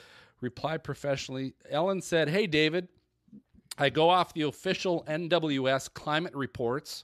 reply professionally. Ellen said, "Hey, David, I go off the official NWS climate reports,